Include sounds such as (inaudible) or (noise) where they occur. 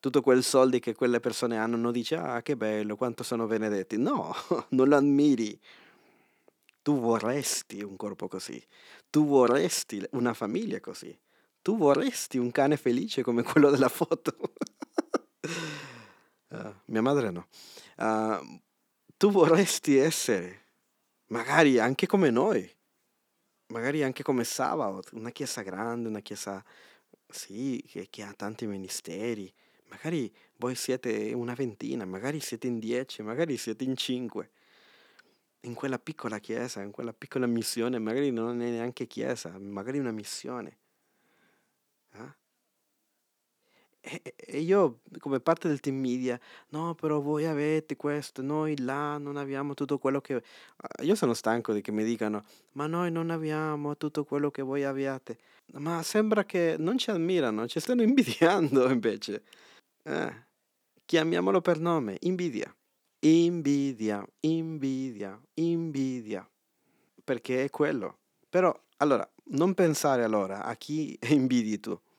tutto quel soldi che quelle persone hanno, non dici ah che bello, quanto sono benedetti. No, non lo ammiri. Tu vorresti un corpo così, tu vorresti una famiglia così, tu vorresti un cane felice come quello della foto. (ride) uh, Mia madre no. Uh, tu vorresti essere magari anche come noi magari anche come sabato una chiesa grande una chiesa sì che, che ha tanti ministeri magari voi siete una ventina magari siete in dieci magari siete in cinque in quella piccola chiesa in quella piccola missione magari non è neanche chiesa magari una missione eh? E io come parte del team media, no però voi avete questo, noi là non abbiamo tutto quello che... Io sono stanco di che mi dicano, ma noi non abbiamo tutto quello che voi avete. Ma sembra che non ci ammirano, ci stanno invidiando invece. Eh, chiamiamolo per nome, invidia. Invidia, invidia, invidia. Perché è quello. Però allora, non pensare allora a chi invidi tu,